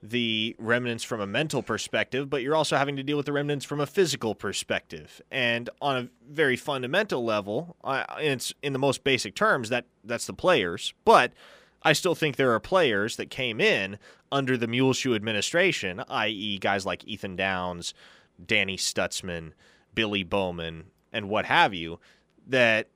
the remnants from a mental perspective, but you're also having to deal with the remnants from a physical perspective. And on a very fundamental level, uh, it's in the most basic terms that that's the players, but. I still think there are players that came in under the Muleshoe administration, i.e., guys like Ethan Downs, Danny Stutzman, Billy Bowman, and what have you, that